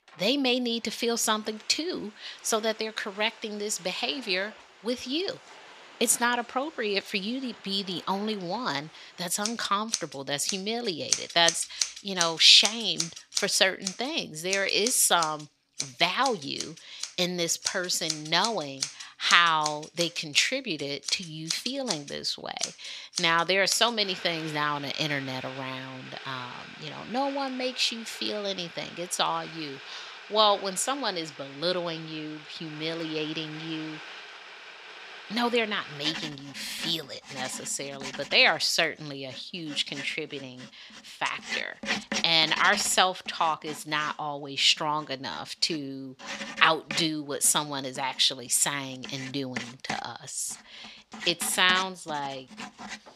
they may need to feel something too so that they're correcting this behavior with you. It's not appropriate for you to be the only one that's uncomfortable, that's humiliated, that's, you know, shamed for certain things. There is some value in this person knowing how they contributed to you feeling this way. Now, there are so many things now on the internet around, um, you know, no one makes you feel anything. It's all you. Well, when someone is belittling you, humiliating you, no they're not making you feel it necessarily but they are certainly a huge contributing factor and our self talk is not always strong enough to outdo what someone is actually saying and doing to us it sounds like